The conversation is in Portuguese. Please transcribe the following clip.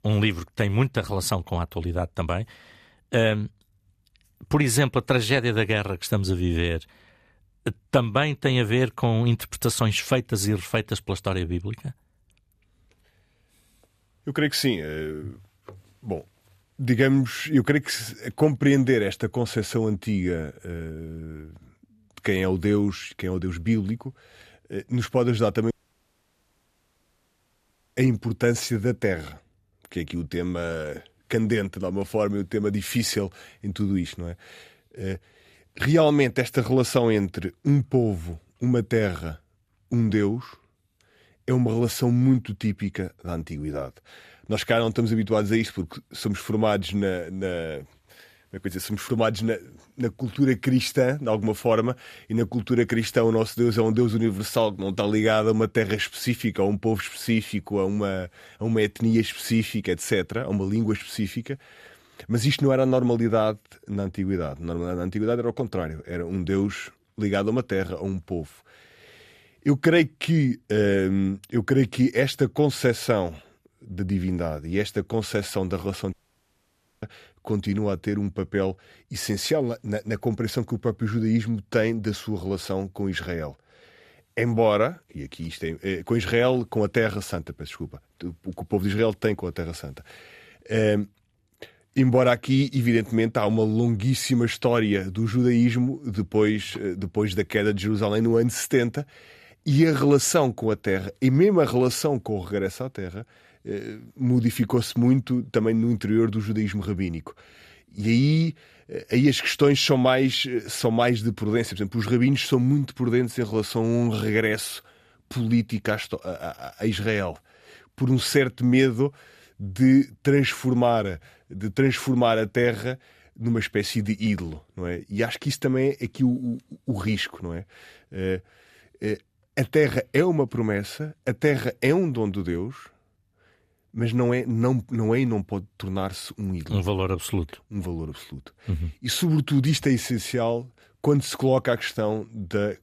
um livro que tem muita relação com a atualidade também. Eh, por exemplo, a tragédia da guerra que estamos a viver eh, também tem a ver com interpretações feitas e refeitas pela história bíblica? Eu creio que sim. É... Bom. Digamos, eu creio que compreender esta concepção antiga uh, de quem é o Deus, quem é o Deus bíblico, uh, nos pode ajudar também uh, a importância da terra, que é aqui o tema candente, de alguma forma, e é o tema difícil em tudo isto, não é? Uh, realmente, esta relação entre um povo, uma terra, um Deus, é uma relação muito típica da antiguidade. Nós cá não estamos habituados a isso porque somos formados, na, na, é somos formados na, na cultura cristã, de alguma forma, e na cultura cristã o nosso Deus é um Deus universal que não está ligado a uma terra específica, a um povo específico, a uma, a uma etnia específica, etc., a uma língua específica. Mas isto não era a normalidade na Antiguidade. Normalidade na Antiguidade era o contrário, era um Deus ligado a uma terra, a um povo. Eu creio que, hum, eu creio que esta concepção... De divindade E esta concepção da relação terra continua a ter um papel essencial na, na compreensão que o próprio judaísmo tem da sua relação com Israel. Embora, e aqui isto é, com Israel, com a Terra Santa, peço desculpa, o que o povo de Israel tem com a Terra Santa. Hum, embora aqui, evidentemente, há uma longuíssima história do judaísmo depois, depois da queda de Jerusalém no ano 70, e a relação com a Terra, e mesmo a relação com o regresso à Terra, modificou-se muito também no interior do judaísmo rabínico e aí aí as questões são mais são mais de prudência. por exemplo, os rabinos são muito prudentes em relação a um regresso político à, a, a Israel por um certo medo de transformar de transformar a terra numa espécie de ídolo não é e acho que isso também é que o, o, o risco não é uh, uh, a terra é uma promessa a terra é um dom de Deus mas não é não não é e não pode tornar-se um ídolo um valor absoluto um valor absoluto uhum. e sobretudo isto é essencial quando se coloca a questão da